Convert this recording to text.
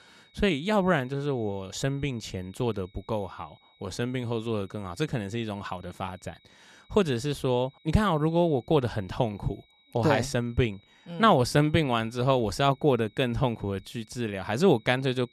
所以，要不然就是我生病前做的不够好，我生病后做的更好，这可能是一种好的发展，或者是说，你看、哦，我如果我过得很痛苦，我还生病、嗯，那我生病完之后，我是要过得更痛苦的去治疗，还是我干脆就